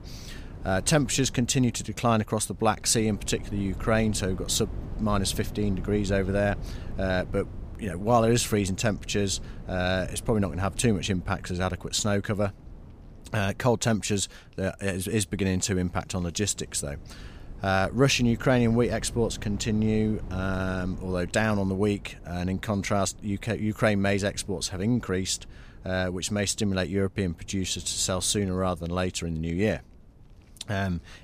temperatures continue to decline across the Black Sea, in particular Ukraine. So we've got sub minus 15 degrees over there. Uh, but you know, while there is freezing temperatures, uh, it's probably not going to have too much impact as adequate snow cover. Uh, cold temperatures uh, is, is beginning to impact on logistics, though. Uh, Russian Ukrainian wheat exports continue, um, although down on the week. And in contrast, UK, Ukraine maize exports have increased, uh, which may stimulate European producers to sell sooner rather than later in the new year. Um,